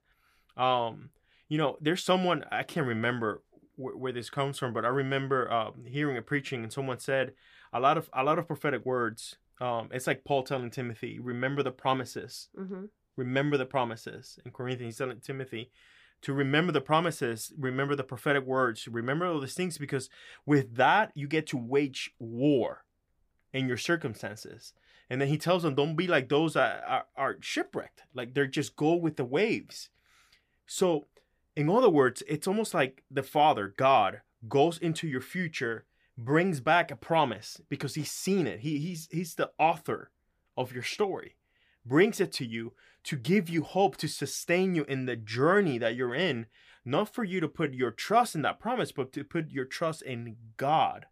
Um, you know, there's someone I can't remember wh- where this comes from, but I remember uh, hearing a preaching and someone said a lot of a lot of prophetic words, um, it's like Paul telling Timothy, remember the promises. Mm-hmm. Remember the promises. In Corinthians, he's telling Timothy to remember the promises, remember the prophetic words, remember all these things because with that you get to wage war. In your circumstances. And then he tells them, don't be like those that are, are, are shipwrecked, like they're just go with the waves. So, in other words, it's almost like the Father, God, goes into your future, brings back a promise because he's seen it. He, he's, he's the author of your story, brings it to you to give you hope, to sustain you in the journey that you're in, not for you to put your trust in that promise, but to put your trust in God,